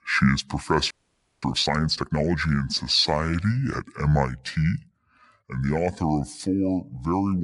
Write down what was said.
She is Professor of Science, Technology and Society at MIT and the author of four very